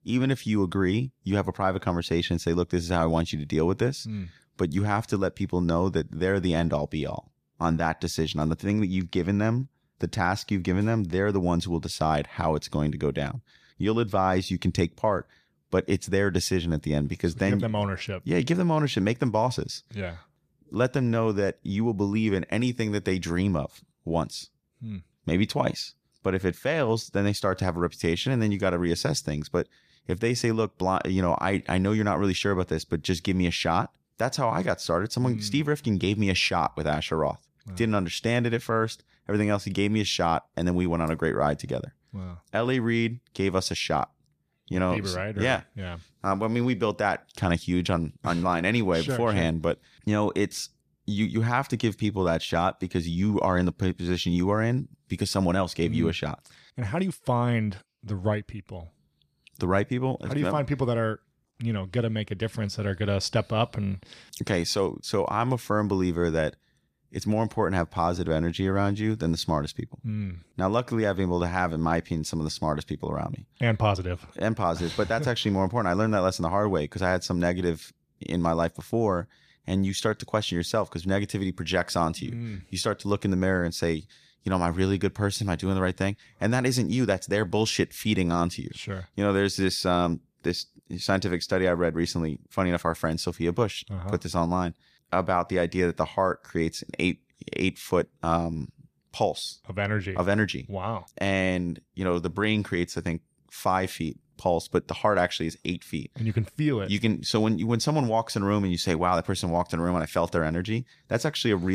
even if you agree. You have a private conversation, and say, "Look, this is how I want you to deal with this." Mm. But you have to let people know that they're the end all be all on that decision, on the thing that you've given them. The task you've given them—they're the ones who will decide how it's going to go down. You'll advise, you can take part, but it's their decision at the end because so then give them ownership. Yeah, give them ownership, make them bosses. Yeah. Let them know that you will believe in anything that they dream of once, hmm. maybe twice. But if it fails, then they start to have a reputation, and then you got to reassess things. But if they say, "Look, you know, I—I I know you're not really sure about this, but just give me a shot," that's how I got started. Someone, hmm. Steve Rifkin, gave me a shot with Asher Roth didn't understand it at first everything else he gave me a shot and then we went on a great ride together Wow. la reid gave us a shot you know Maybe right, yeah or, yeah um, i mean we built that kind of huge on online anyway sure, beforehand sure. but you know it's you you have to give people that shot because you are in the position you are in because someone else gave mm. you a shot and how do you find the right people the right people how do you them? find people that are you know gonna make a difference that are gonna step up and okay so so i'm a firm believer that it's more important to have positive energy around you than the smartest people. Mm. Now, luckily I've been able to have, in my opinion, some of the smartest people around me. And positive. And positive. But that's actually more important. I learned that lesson the hard way because I had some negative in my life before. And you start to question yourself because negativity projects onto you. Mm. You start to look in the mirror and say, you know, am I a really good person? Am I doing the right thing? And that isn't you. That's their bullshit feeding onto you. Sure. You know, there's this um, this scientific study I read recently. Funny enough, our friend Sophia Bush uh-huh. put this online about the idea that the heart creates an eight, eight foot um, pulse of energy of energy wow and you know the brain creates i think five feet pulse but the heart actually is eight feet and you can feel it you can so when you, when someone walks in a room and you say wow that person walked in a room and i felt their energy that's actually a